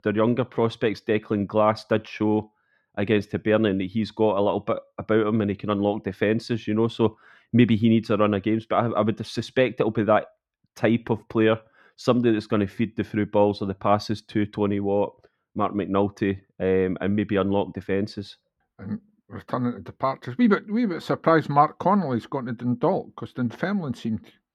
their younger prospects, Declan Glass did show against the Hibernian that he's got a little bit about him and he can unlock defences, you know, so maybe he needs a run of games. But I, I would suspect it'll be that type of player, somebody that's going to feed the through balls or the passes to Tony Watt, Mark McNulty, um, and maybe unlock defences. And returning to departures, we were we bit surprised Mark Connolly's gone to Dundalk because Dundalk the seemed